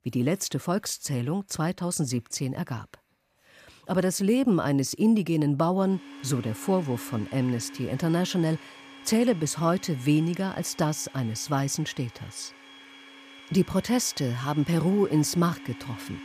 wie die letzte Volkszählung 2017 ergab. Aber das Leben eines indigenen Bauern, so der Vorwurf von Amnesty International, zähle bis heute weniger als das eines weißen Städters. Die Proteste haben Peru ins Mark getroffen.